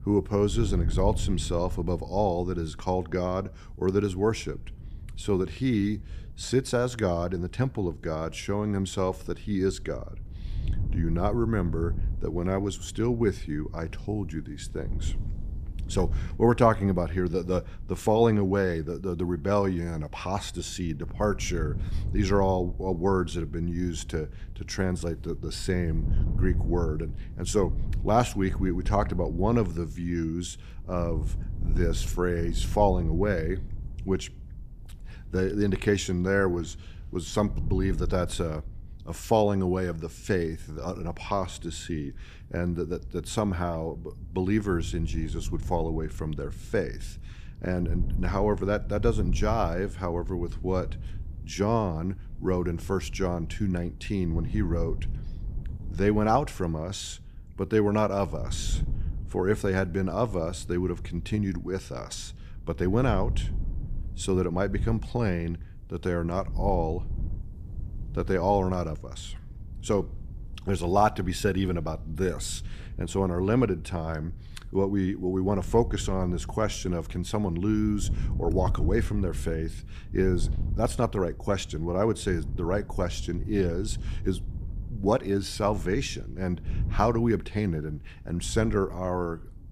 who opposes and exalts himself above all that is called God or that is worshipped so that he sits as God in the temple of God showing himself that he is God do you not remember that when i was still with you i told you these things so what we're talking about here the the the falling away the, the, the rebellion apostasy departure these are all words that have been used to to translate the, the same Greek word. And, and so last week, we, we talked about one of the views of this phrase, falling away, which the, the indication there was, was some believe that that's a, a falling away of the faith, an apostasy, and that, that, that somehow believers in Jesus would fall away from their faith. And, and however, that, that doesn't jive, however, with what John wrote in 1 John 2.19 when he wrote They went out from us, but they were not of us. For if they had been of us, they would have continued with us. But they went out, so that it might become plain that they are not all, that they all are not of us. So there's a lot to be said even about this. And so in our limited time, what we what we want to focus on this question of can someone lose or walk away from their faith, is that's not the right question. What I would say is the right question is, is what is salvation, and how do we obtain it, and and center our